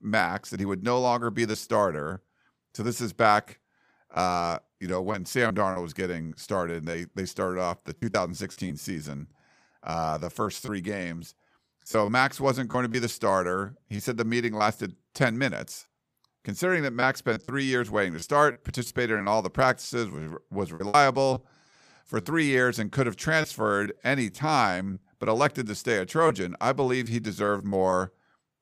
Max that he would no longer be the starter, so this is back, uh, you know, when Sam Darnold was getting started. and they, they started off the 2016 season, uh, the first three games. So, Max wasn't going to be the starter. He said the meeting lasted 10 minutes. Considering that Max spent three years waiting to start, participated in all the practices, was, was reliable for three years, and could have transferred any time, but elected to stay a Trojan, I believe he deserved more